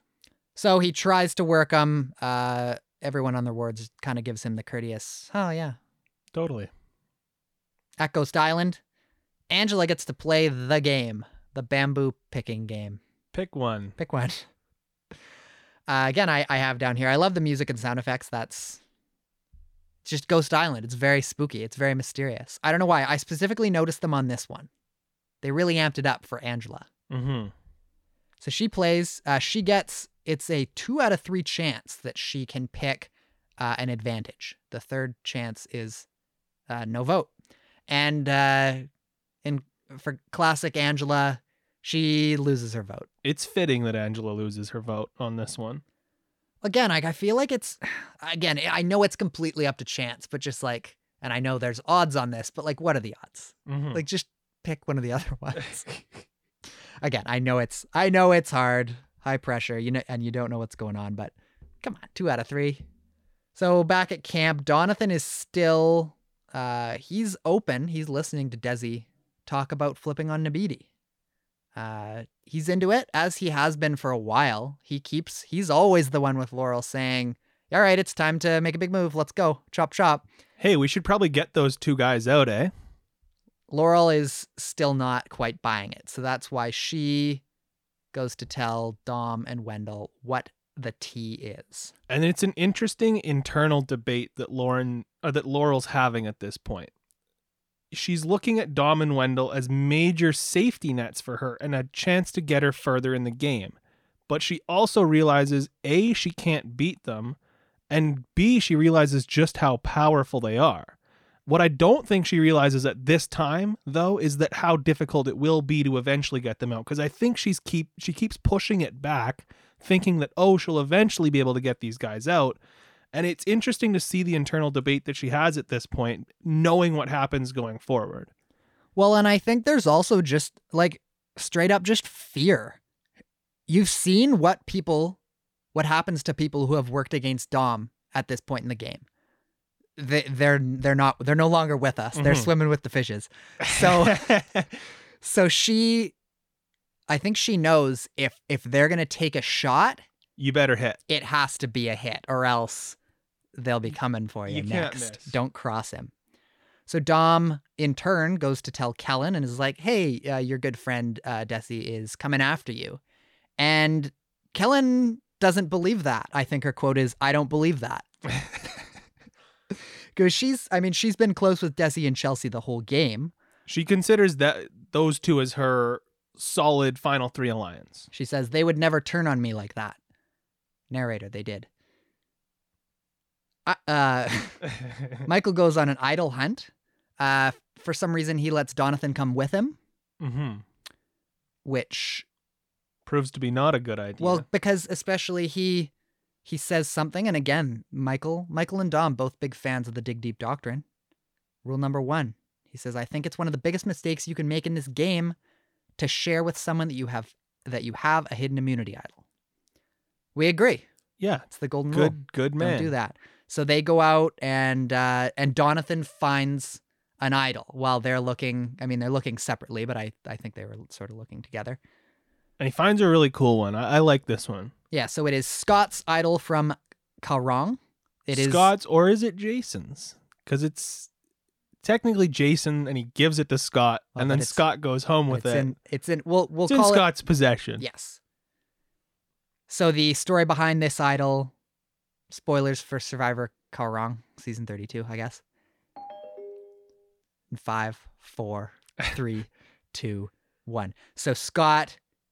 so he tries to work them uh, everyone on the wards kind of gives him the courteous oh yeah totally at ghost island angela gets to play the game the bamboo picking game pick one pick one uh, again I, I have down here i love the music and sound effects that's just ghost island it's very spooky it's very mysterious i don't know why i specifically noticed them on this one they really amped it up for angela mm-hmm. so she plays uh, she gets it's a two out of three chance that she can pick uh, an advantage the third chance is uh, no vote and uh, in, for classic angela she loses her vote. It's fitting that Angela loses her vote on this one. Again, like, I feel like it's. Again, I know it's completely up to chance, but just like, and I know there's odds on this, but like, what are the odds? Mm-hmm. Like, just pick one of the other ones. again, I know it's. I know it's hard, high pressure. You know, and you don't know what's going on, but come on, two out of three. So back at camp, Donathan is still. uh He's open. He's listening to Desi talk about flipping on Nabidi. Uh, he's into it as he has been for a while. He keeps—he's always the one with Laurel saying, "All right, it's time to make a big move. Let's go, chop chop." Hey, we should probably get those two guys out, eh? Laurel is still not quite buying it, so that's why she goes to tell Dom and Wendell what the tea is. And it's an interesting internal debate that Lauren—that Laurel's having at this point. She's looking at Dom and Wendell as major safety nets for her and a chance to get her further in the game. But she also realizes a she can't beat them and B, she realizes just how powerful they are. What I don't think she realizes at this time, though, is that how difficult it will be to eventually get them out because I think she's keep she keeps pushing it back, thinking that oh, she'll eventually be able to get these guys out and it's interesting to see the internal debate that she has at this point knowing what happens going forward well and i think there's also just like straight up just fear you've seen what people what happens to people who have worked against dom at this point in the game they they're they're not they're no longer with us mm-hmm. they're swimming with the fishes so so she i think she knows if if they're going to take a shot you better hit it has to be a hit or else They'll be coming for you You next. Don't cross him. So, Dom in turn goes to tell Kellen and is like, Hey, uh, your good friend, uh, Desi, is coming after you. And Kellen doesn't believe that. I think her quote is, I don't believe that. Because she's, I mean, she's been close with Desi and Chelsea the whole game. She considers that those two as her solid final three alliance. She says, They would never turn on me like that. Narrator, they did. Uh, Michael goes on an idol hunt. Uh, for some reason, he lets Donathan come with him, mm-hmm. which proves to be not a good idea. Well, because especially he he says something, and again, Michael, Michael and Dom both big fans of the Dig Deep doctrine. Rule number one: He says, "I think it's one of the biggest mistakes you can make in this game to share with someone that you have that you have a hidden immunity idol." We agree. Yeah, it's the golden good, rule. Good don't man, don't do that so they go out and uh and donathan finds an idol while they're looking i mean they're looking separately but i i think they were sort of looking together and he finds a really cool one i, I like this one yeah so it is scott's idol from Karong. it's scott's is, or is it jason's because it's technically jason and he gives it to scott well, and then scott goes home with it's it in, it's in, we'll, we'll it's call in scott's it, possession yes so the story behind this idol Spoilers for Survivor Kaorong season thirty-two. I guess in five, four, three, two, one. So Scott,